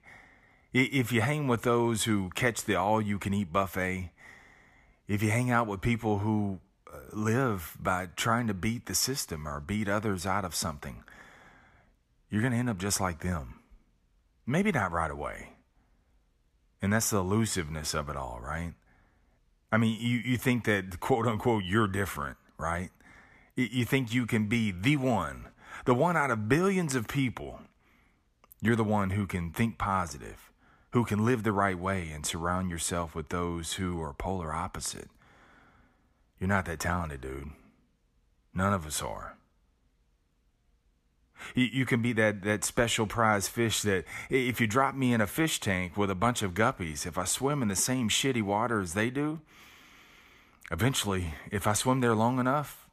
if you hang with those who catch the all you can eat buffet, if you hang out with people who live by trying to beat the system or beat others out of something, you're going to end up just like them. Maybe not right away. And that's the elusiveness of it all, right? I mean, you, you think that quote unquote you're different, right? You think you can be the one, the one out of billions of people. You're the one who can think positive, who can live the right way and surround yourself with those who are polar opposite. You're not that talented, dude. None of us are. You can be that, that special prize fish that if you drop me in a fish tank with a bunch of guppies, if I swim in the same shitty water as they do, eventually, if I swim there long enough,